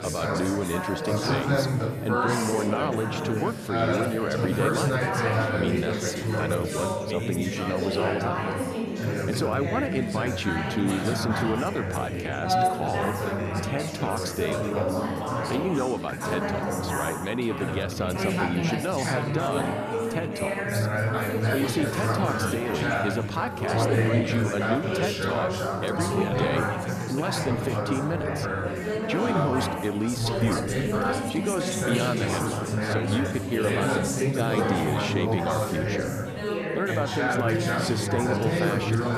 about new and interesting things and bring more knowledge to work for you in your everyday life. I mean, that's kind of what Something You Should Know is all about. And so I want to invite you to listen to another podcast called TED Talks Daily. Now, you know about TED Talks, right? Many of the guests on Something You Should Know have done TED Talks. Well, you see, TED Talks Daily is a podcast that brings you a new TED Talk every weekday in less than 15 minutes. Join host Elise Hugh. She goes beyond the headlines so you can hear about the big ideas shaping our future. Learn about things like sustainable fashion,